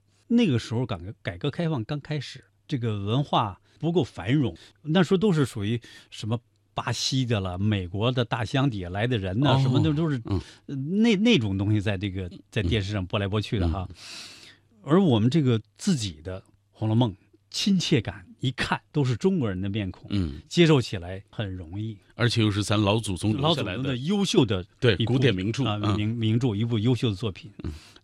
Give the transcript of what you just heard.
，那个时候感觉改革开放刚开始，这个文化不够繁荣，那时候都是属于什么？巴西的了，美国的大箱底下来的人呢，哦、什么都都、就是、嗯、那那种东西，在这个在电视上播来播去的哈、啊嗯嗯。而我们这个自己的《红楼梦》，亲切感一看都是中国人的面孔，嗯，接受起来很容易，而且又是咱老祖宗留下的老祖来的优秀的对古典名著啊、呃，名名著一部优秀的作品，嗯